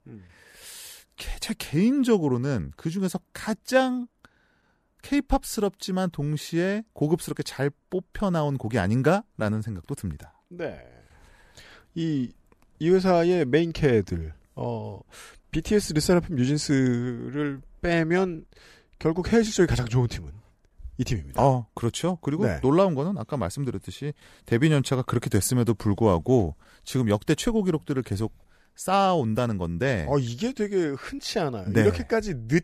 제 개인적으로는 그중에서 가장 케이팝스럽지만 동시에 고급스럽게 잘 뽑혀나온 곡이 아닌가라는 생각도 듭니다. 네. 이, 이 회사의 메인 캐들 어, BTS 리세라핌유진스를 빼면 결국 해외 실적이 가장 좋은 팀은? 이 팀입니다. 어, 그렇죠. 그리고 네. 놀라운 거는 아까 말씀드렸듯이 데뷔 연차가 그렇게 됐음에도 불구하고 지금 역대 최고 기록들을 계속 쌓아온다는 건데 어, 이게 되게 흔치 않아요. 네. 이렇게까지